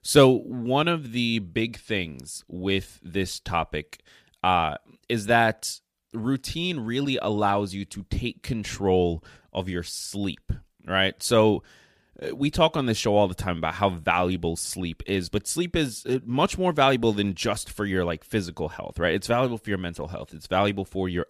so one of the big things with this topic uh, is that routine really allows you to take control of your sleep, right? So we talk on this show all the time about how valuable sleep is, but sleep is much more valuable than just for your like physical health, right? It's valuable for your mental health. It's valuable for your